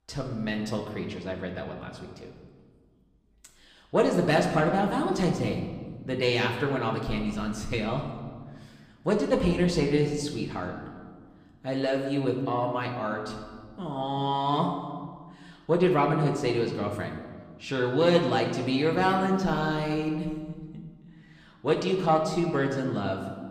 creatures. I read that one last week too. What is the best part about Valentine's Day? The day after when all the candy's on sale. What did the painter say to his sweetheart? I love you with all my art. Aww. What did Robin Hood say to his girlfriend? Sure would like to be your Valentine. what do you call two birds in love?